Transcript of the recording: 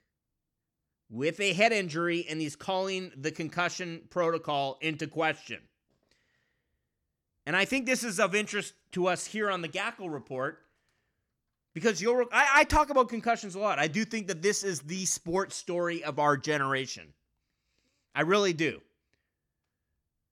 with a head injury, and he's calling the concussion protocol into question. And I think this is of interest to us here on the Gackle report because you'll, I, I talk about concussions a lot. I do think that this is the sports story of our generation. I really do.